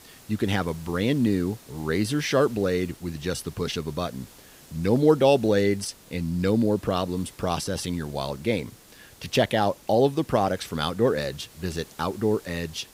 you can have a brand new, razor sharp blade with just the push of a button no more dull blades and no more problems processing your wild game to check out all of the products from outdoor edge visit